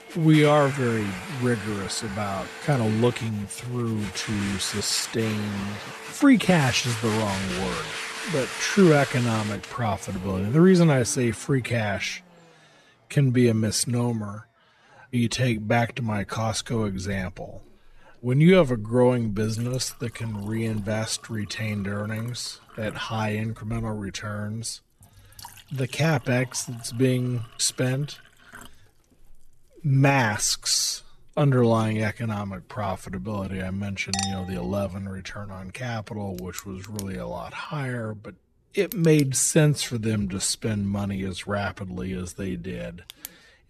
we are very rigorous about kind of looking through to sustained free cash is the wrong word, but true economic profitability. And the reason I say free cash can be a misnomer, you take back to my Costco example. When you have a growing business that can reinvest retained earnings at high incremental returns, the capex that's being spent masks underlying economic profitability. I mentioned, you know, the 11 return on capital, which was really a lot higher, but it made sense for them to spend money as rapidly as they did.